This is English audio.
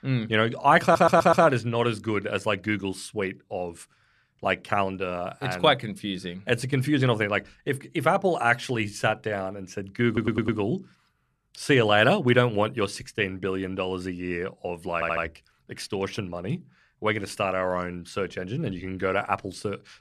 Mm. You know, iCloud is not as good as like Google's suite of like calendar. It's quite confusing. It's a confusing thing. Like, if, if Apple actually sat down and said, Google, see you later, we don't want your $16 billion a year of like extortion money we're going to start our own search engine and you can go to